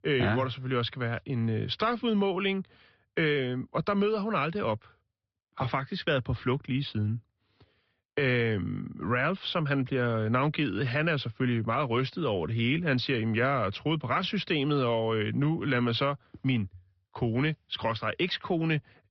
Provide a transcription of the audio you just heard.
øh, ja. hvor der selvfølgelig også skal være en øh, strafudmåling. Øh, og der møder hun aldrig op. Har faktisk været på flugt lige siden. Øh, Ralph, som han bliver navngivet, han er selvfølgelig meget rystet over det hele. Han siger, at jeg har troet på retssystemet, og øh, nu lader man så min kone, skrådstræk ekskone,